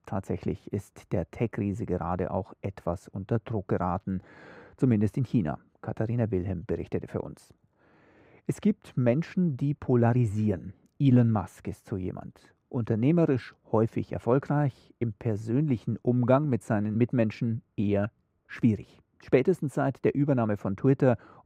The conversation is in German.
Tatsächlich ist der Tech-Riese gerade auch etwas unter Druck geraten, zumindest in China. Katharina Wilhelm berichtete für uns. Es gibt Menschen, die polarisieren. Elon Musk ist so jemand. Unternehmerisch, häufig erfolgreich, im persönlichen Umgang mit seinen Mitmenschen eher schwierig. Spätestens seit der Übernahme von Twitter